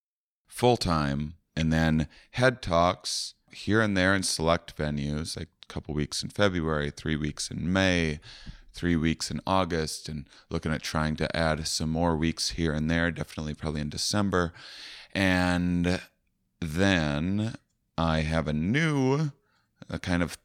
full time and then head talks here and there in select venues like a couple weeks in February 3 weeks in May 3 weeks in August and looking at trying to add some more weeks here and there definitely probably in December and then I have a new a kind of